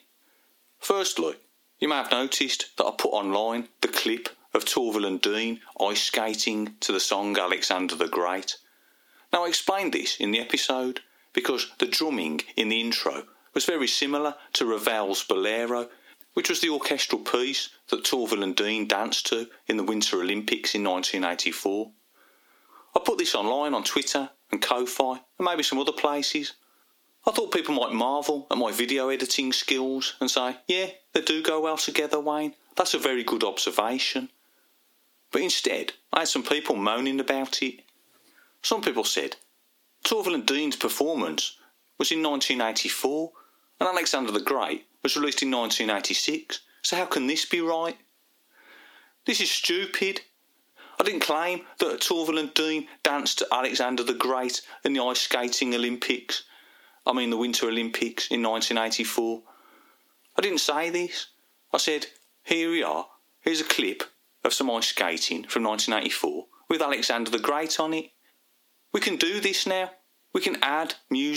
firstly you may have noticed that i put online the clip of torval and dean ice skating to the song alexander the great now i explained this in the episode because the drumming in the intro was very similar to Ravel's Bolero, which was the orchestral piece that Torvald and Dean danced to in the Winter Olympics in 1984. I put this online on Twitter and Ko fi and maybe some other places. I thought people might marvel at my video editing skills and say, Yeah, they do go well together, Wayne. That's a very good observation. But instead, I had some people moaning about it. Some people said, Torvald and Dean's performance was in 1984 and Alexander the Great was released in 1986. So how can this be right? This is stupid. I didn't claim that Torvald and Dean danced to Alexander the Great in the ice skating Olympics, I mean the Winter Olympics in 1984. I didn't say this. I said, here we are, here's a clip of some ice skating from 1984 with Alexander the Great on it we can do this now we can add